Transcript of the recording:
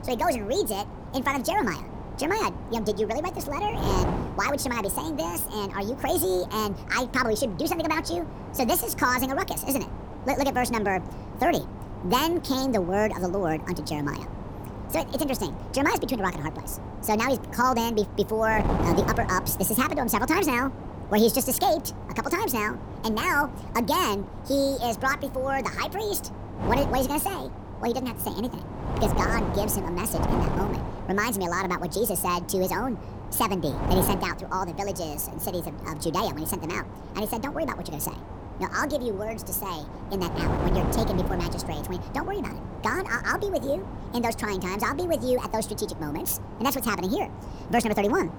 so he goes and reads it in front of jeremiah jeremiah you know did you really write this letter and why would Shemaiah be saying this, and are you crazy, and I probably should do something about you? So this is causing a ruckus, isn't it? Look, look at verse number 30. Then came the word of the Lord unto Jeremiah. So it, it's interesting. Jeremiah's between the rock and a hard place. So now he's called in be, before uh, the upper ups. This has happened to him several times now, where he's just escaped a couple times now, and now, again, he is brought before the high priest. What is, what is he going to say? Well, he doesn't have to say anything, because God gives him a message in that moment. Reminds me a lot about what Jesus said to his own seventy that he sent out through all the villages and cities of, of Judea when he sent them out, and he said, "Don't worry about what you're going to say. You know, I'll give you words to say." In that hour, when you're taken before magistrates, when you, don't worry about it. God, I'll, I'll be with you in those trying times. I'll be with you at those strategic moments, and that's what's happening here. Verse number